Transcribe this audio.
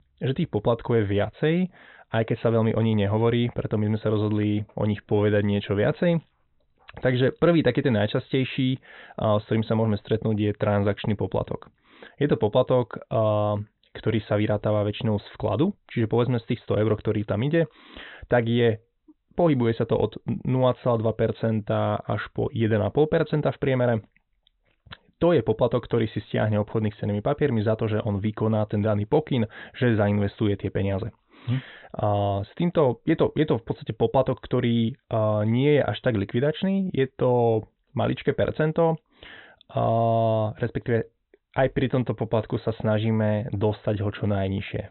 že tých poplatkov je viacej aj keď sa veľmi o nich nehovorí, preto my sme sa rozhodli o nich povedať niečo viacej. Takže prvý, taký ten najčastejší, s ktorým sa môžeme stretnúť, je transakčný poplatok. Je to poplatok, ktorý sa vyrátava väčšinou z vkladu, čiže povedzme z tých 100 eur, ktorý tam ide, tak je, pohybuje sa to od 0,2% až po 1,5% v priemere. To je poplatok, ktorý si stiahne obchodný s cenými papiermi za to, že on vykoná ten daný pokyn, že zainvestuje tie peniaze. Hm. S týmto, je, to, je to v podstate poplatok, ktorý nie je až tak likvidačný, je to maličké percento. Respektíve aj pri tomto poplatku sa snažíme dostať ho čo najnižšie.